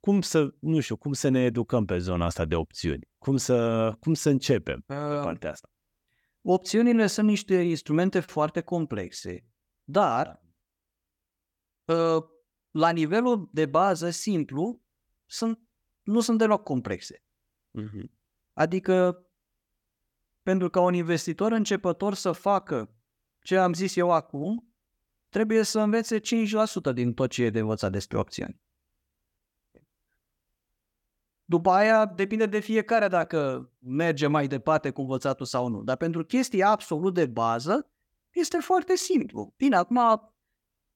cum să, nu știu, cum să ne educăm pe zona asta de opțiuni? Cum să, cum să începem cu uh, partea asta? Opțiunile sunt niște instrumente foarte complexe, dar uh, la nivelul de bază simplu sunt nu sunt deloc complexe. Uh-huh. Adică pentru ca un investitor începător să facă ce am zis eu acum, trebuie să învețe 5% din tot ce e de învățat despre opțiuni. După aia depinde de fiecare dacă merge mai departe cu învățatul sau nu. Dar pentru chestii absolut de bază, este foarte simplu. Bine, acum